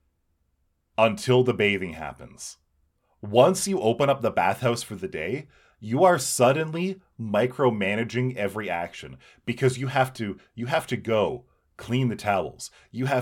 Until the bathing happens, once you open up the bathhouse for the day, you are suddenly micromanaging every action because you have to. You have to go clean the towels. You